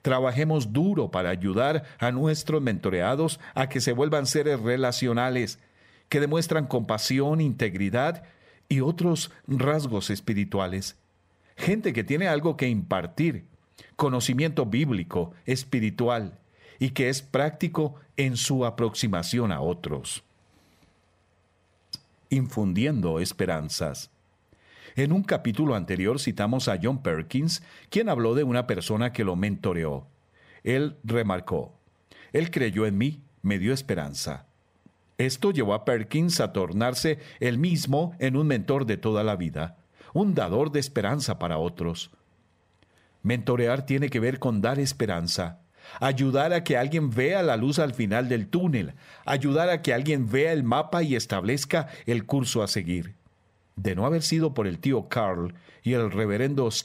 Trabajemos duro para ayudar a nuestros mentoreados a que se vuelvan seres relacionales, que demuestran compasión, integridad y otros rasgos espirituales. Gente que tiene algo que impartir, conocimiento bíblico, espiritual, y que es práctico en su aproximación a otros. Infundiendo esperanzas. En un capítulo anterior citamos a John Perkins, quien habló de una persona que lo mentoreó. Él remarcó, él creyó en mí, me dio esperanza. Esto llevó a Perkins a tornarse él mismo en un mentor de toda la vida. Un dador de esperanza para otros. Mentorear tiene que ver con dar esperanza, ayudar a que alguien vea la luz al final del túnel, ayudar a que alguien vea el mapa y establezca el curso a seguir. De no haber sido por el tío Carl y el reverendo